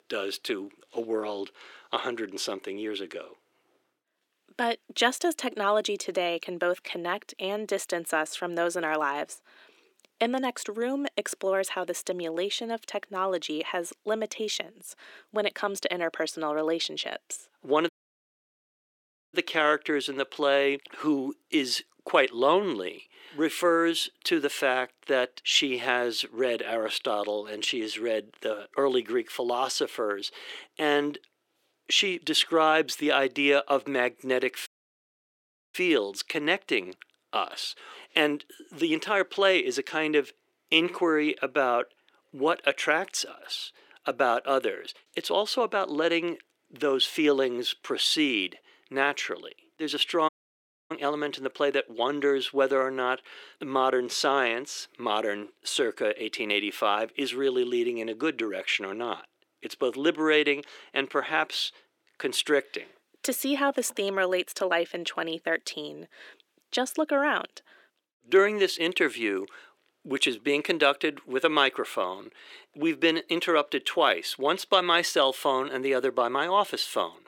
does to a world 100 and something years ago. But just as technology today can both connect and distance us from those in our lives, in the next room explores how the stimulation of technology has limitations when it comes to interpersonal relationships. One of the characters in the play who is quite lonely, refers to the fact that she has read Aristotle and she has read the early Greek philosophers. and she describes the idea of magnetic fields connecting us. And the entire play is a kind of inquiry about what attracts us about others. It's also about letting those feelings proceed naturally. There's a strong element in the play that wonders whether or not modern science, modern circa 1885, is really leading in a good direction or not. It's both liberating and perhaps constricting. To see how this theme relates to life in 2013, just look around. During this interview, which is being conducted with a microphone, we've been interrupted twice, once by my cell phone and the other by my office phone.